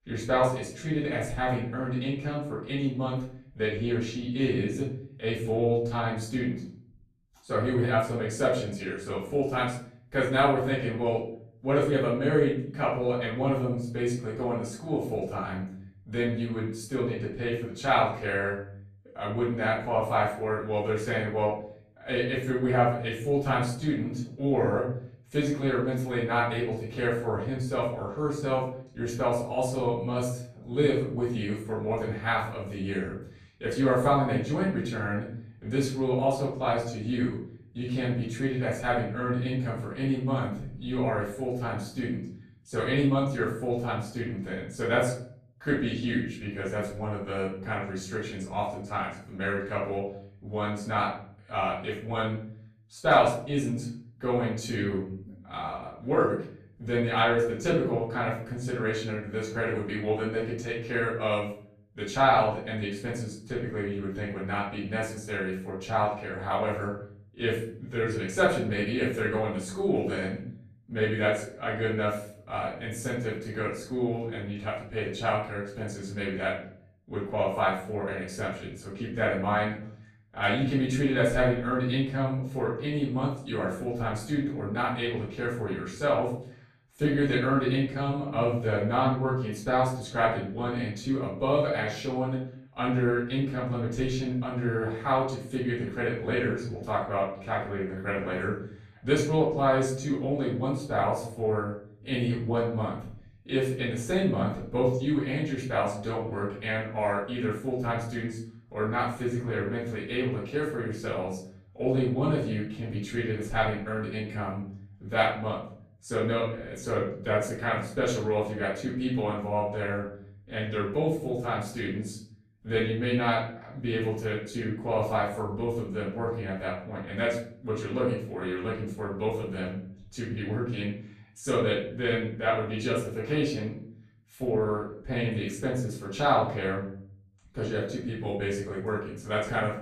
Your spouse is treated as having earned income for any month that he or she is a full time student. So here we have some exceptions here. So full time, because now we're thinking, well, what if we have a married couple and one of them's basically going to school full time? Then you would still need to pay for the child care. Uh, wouldn't that qualify for it? Well, they're saying, well, if we have a full time student or Physically or mentally not able to care for himself or herself, your spouse also must live with you for more than half of the year. If you are filing a joint return, this rule also applies to you. You can be treated as having earned income for any month you are a full-time student. So any month you're a full-time student, then so that's could be huge because that's one of the kind of restrictions. Oftentimes, if a married couple, one's not, uh, if one spouse isn't go into uh, work then the irs the typical kind of consideration under this credit would be well then they could take care of the child and the expenses typically you would think would not be necessary for child care however if there's an exception maybe if they're going to school then maybe that's a good enough uh, incentive to go to school and you'd have to pay the child care expenses and so maybe that would qualify for an exception so keep that in mind uh, you can be treated as having earned income for any month you are a full time student or not able to care for yourself. Figure the earned income of the non working spouse described in one and two above as shown under income limitation under how to figure the credit later. So we'll talk about calculating the credit later. This rule applies to only one spouse for any one month. If in the same month both you and your spouse don't work and are either full time students, or not physically or mentally able to care for yourselves, only one of you can be treated as having earned income that month. So note so that's a kind of a special rule. If you've got two people involved there and they're both full-time students, then you may not be able to to qualify for both of them working at that point. And that's what you're looking for. You're looking for both of them to be working so that then that would be justification for paying the expenses for childcare. Because you have two people basically working. So that's kind of